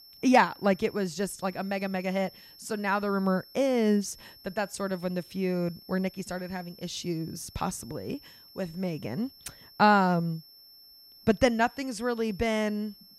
yeah like it was just like a mega mega hit so now the rumor is that that's sort of when the feud where nikki started having issues possibly with megan um but then nothing's really been